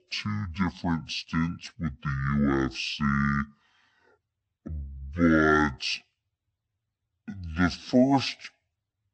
two different stints with the ufc but the first